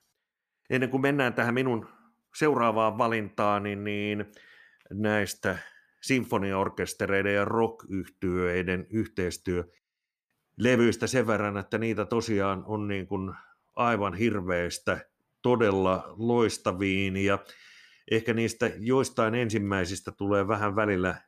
Ennen kuin mennään tähän minun seuraavaan valintaani, niin näistä sinfoniaorkestereiden ja rock yhteistyö sen verran, että niitä tosiaan on niin kuin aivan hirveistä, todella loistaviin ja ehkä niistä joistain ensimmäisistä tulee vähän välillä